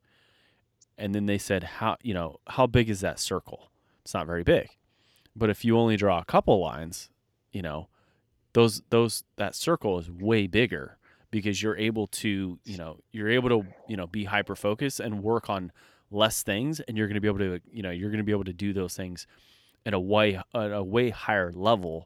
And then they said, "How, you know, how big is that circle?" It's not very big but if you only draw a couple lines, you know, those those that circle is way bigger because you're able to, you know, you're able to, you know, be hyper focused and work on less things and you're going to be able to, you know, you're going to be able to do those things at a way at a way higher level